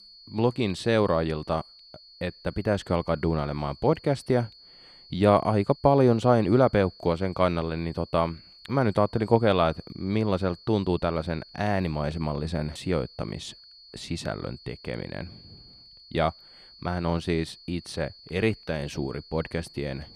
blogin seuraajilta, että pitäisikö alkaa duunailemaan podcastia. Ja aika paljon sain yläpeukkua sen kannalle, niin tota, mä nyt ajattelin kokeilla, että millaiselta tuntuu tällaisen äänimaisemallisen sijoittamissisällön tekeminen. Ja mä on siis itse erittäin suuri podcastien